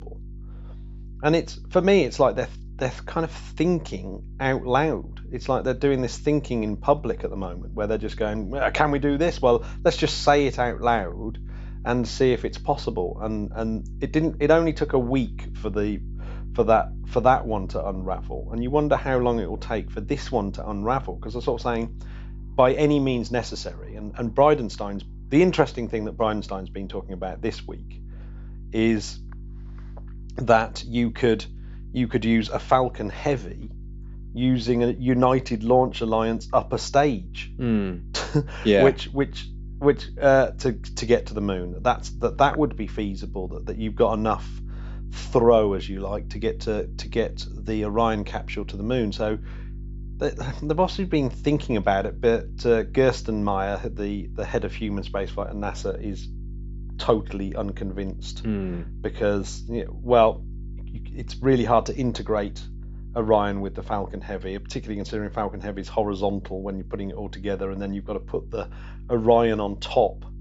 They're kind of thinking out loud. It's like they're doing this thinking in public at the moment where they're just going, well, can we do this? Well, let's just say it out loud and see if it's possible. And and it didn't it only took a week for the for that for that one to unravel. And you wonder how long it will take for this one to unravel. Because they're sort of saying, by any means necessary. And and the interesting thing that Bridenstein's been talking about this week is that you could you could use a falcon heavy using a united launch alliance upper stage mm. yeah. which which which uh, to to get to the moon that's that that would be feasible that, that you've got enough throw as you like to get to to get the orion capsule to the moon so the, the boss has been thinking about it but uh, Gersten the the head of human spaceflight at nasa is totally unconvinced mm. because you know, well it's really hard to integrate Orion with the Falcon Heavy, particularly considering Falcon Heavy is horizontal when you're putting it all together, and then you've got to put the Orion on top.